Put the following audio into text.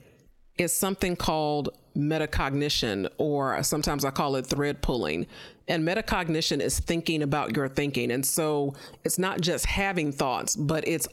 is something called metacognition, or sometimes I call it thread pulling. And metacognition is thinking about your thinking. And so it's not just having thoughts but it's